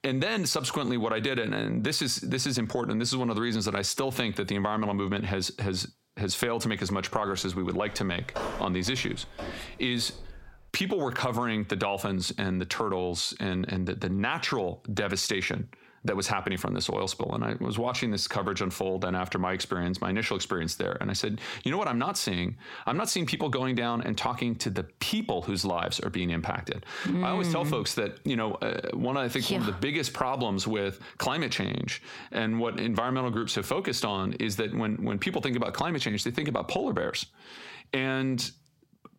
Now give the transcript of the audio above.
and then subsequently, what I did, and, and this is this is important. And this is one of the reasons that I still think that the environmental movement has has has failed to make as much progress as we would like to make on these issues, is People were covering the dolphins and the turtles and, and the, the natural devastation that was happening from this oil spill, and I was watching this coverage unfold. And after my experience, my initial experience there, and I said, "You know what? I'm not seeing. I'm not seeing people going down and talking to the people whose lives are being impacted." Mm. I always tell folks that you know uh, one. I think yeah. one of the biggest problems with climate change and what environmental groups have focused on is that when when people think about climate change, they think about polar bears, and